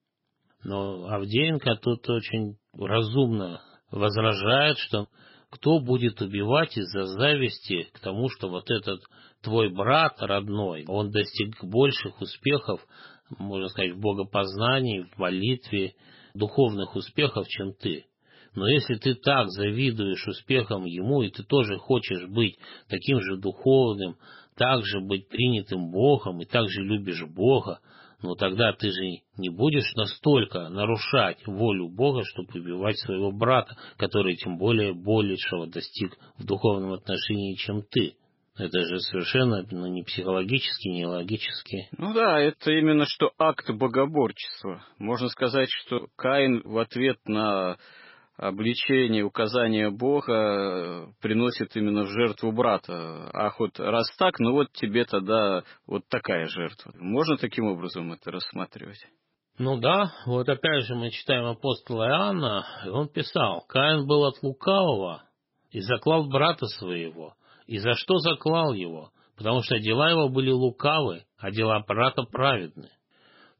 Но Авдеенко тут очень разумно возражает, что кто будет убивать из-за зависти к тому, что вот этот твой брат родной, он достиг больших успехов, можно сказать, в богопознании, в молитве, духовных успехов, чем ты. Но если ты так завидуешь успехам ему, и ты тоже хочешь быть таким же духовным, также быть принятым Богом, и также любишь Бога, но тогда ты же не будешь настолько нарушать волю Бога, чтобы убивать своего брата, который тем более большего достиг в духовном отношении, чем ты. Это же совершенно ну, не психологически, не логически. Ну да, это именно что акт богоборчества. Можно сказать, что Каин в ответ на обличение, указание Бога приносит именно в жертву брата. А вот раз так, ну вот тебе тогда вот такая жертва. Можно таким образом это рассматривать? Ну да, вот опять же мы читаем апостола Иоанна, и он писал, Каин был от лукавого и заклал брата своего. И за что заклал его? Потому что дела его были лукавы, а дела брата праведны.